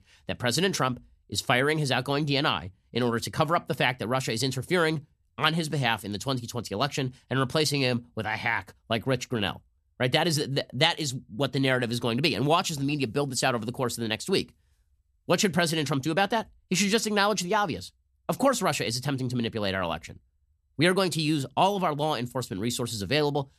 that President Trump is firing his outgoing DNI in order to cover up the fact that Russia is interfering on his behalf in the 2020 election and replacing him with a hack like Rich Grinnell. Right that is that is what the narrative is going to be and watch as the media build this out over the course of the next week. What should President Trump do about that? He should just acknowledge the obvious. Of course Russia is attempting to manipulate our election. We are going to use all of our law enforcement resources available